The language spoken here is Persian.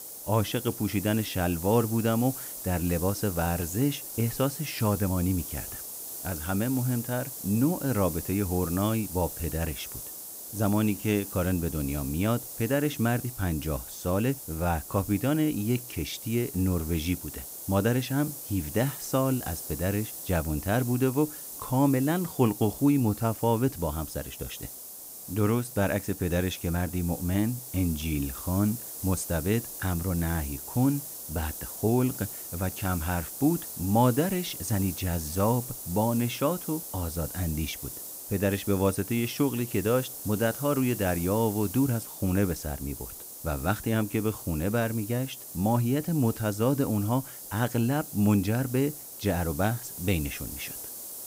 عاشق پوشیدن شلوار بودم و در لباس ورزش احساس شادمانی می کردم از همه مهمتر نوع رابطه هورنای با پدرش بود زمانی که کارن به دنیا میاد پدرش مردی پنجاه ساله و کاپیتان یک کشتی نروژی بوده مادرش هم 17 سال از پدرش جوانتر بوده و کاملا خلق و خوی متفاوت با همسرش داشته. درست برعکس پدرش که مردی مؤمن، انجیل خان، مستبد، امر و نهی کن، بدخلق خلق و کم حرف بود، مادرش زنی جذاب، با نشاط و آزاد اندیش بود. پدرش به واسطه شغلی که داشت مدتها روی دریا و دور از خونه به سر می برد و وقتی هم که به خونه برمیگشت ماهیت متضاد اونها اغلب منجر به جر و بحث بینشون می شد.